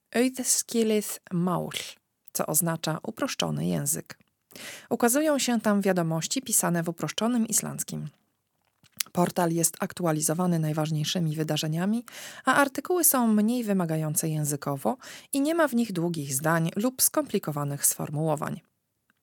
Oydskillith Mauch, co oznacza uproszczony język. Ukazują się tam wiadomości pisane w uproszczonym islandzkim. Portal jest aktualizowany najważniejszymi wydarzeniami, a artykuły są mniej wymagające językowo i nie ma w nich długich zdań lub skomplikowanych sformułowań.